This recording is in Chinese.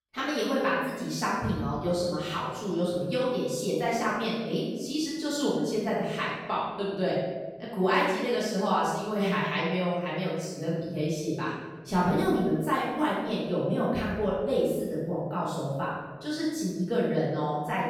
。他们也会把自己商品哦有什么好处、有什么优点写在上面，哎，其实就是我们现在的海报，对不对？那古埃及那个时候啊，是因为还还没有还没有纸跟笔可以写吧？小朋友，你们在外面有没有看过类似的广告手法？就是请一个人哦在